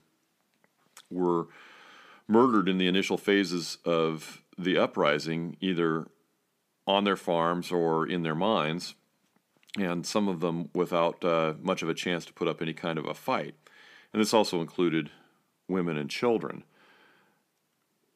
were murdered in the initial phases of. The uprising either on their farms or in their mines, and some of them without uh, much of a chance to put up any kind of a fight. And this also included women and children.